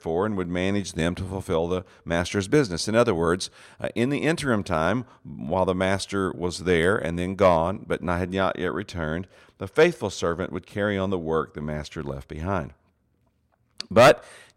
for and would manage them to fulfill the master's business. In other words, uh, in the interim time, while the master was there and then gone, but had not yet returned, the faithful servant would carry on the work the master left behind. But